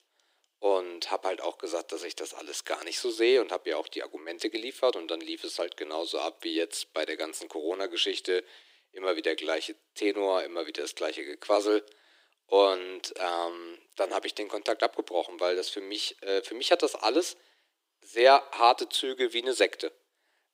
und habe halt auch gesagt, dass ich das alles gar nicht so sehe und habe ihr auch die Argumente geliefert. Und dann lief es halt genauso ab wie jetzt bei der ganzen Corona-Geschichte. Immer wieder gleiche Tenor, immer wieder das gleiche Gequassel. Und ähm, dann habe ich den Kontakt abgebrochen, weil das für mich, äh, für mich hat das alles sehr harte Züge wie eine Sekte,